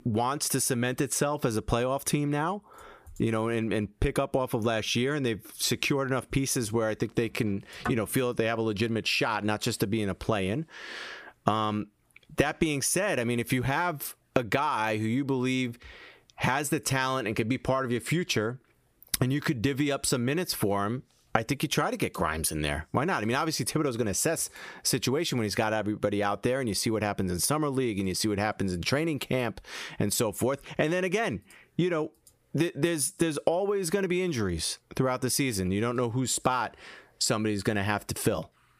wants to cement itself as a playoff team now, you know, and, and pick up off of last year and they've secured enough pieces where I think they can, you know, feel that they have a legitimate shot, not just to be in a play in. Um that being said, I mean, if you have a guy who you believe has the talent and could be part of your future, and you could divvy up some minutes for him. I think you try to get Grimes in there. Why not? I mean, obviously, Thibodeau's going to assess situation when he's got everybody out there, and you see what happens in summer league, and you see what happens in training camp, and so forth. And then again, you know, th- there's there's always going to be injuries throughout the season. You don't know whose spot somebody's going to have to fill.